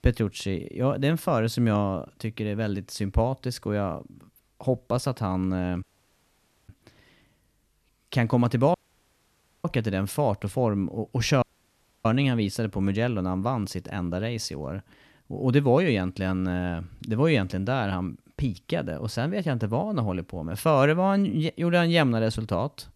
Petrucci. Ja, det är en förare som jag tycker är väldigt sympatisk och jag hoppas att han kan komma tillbaka till den fart och form och, och körning han visade på Mugello när han vann sitt enda race i år. Och, och det var ju egentligen... Det var ju egentligen där han pikade. Och sen vet jag inte vad han håller på med. Före var han... Gjorde han jämna resultat.